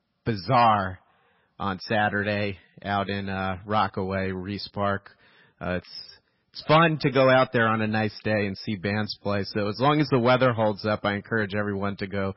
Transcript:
Bazaar on Saturday out in uh, Rockaway, Reese Park. Uh, it's, it's fun to go out there on a nice day and see bands play. So as long as the weather holds up, I encourage everyone to go